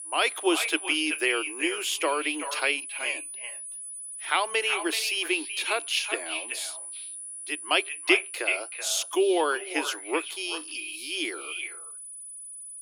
Mike was to be their new starting tight end. How many receiving touchdowns did Mike Ditka score his rookie year?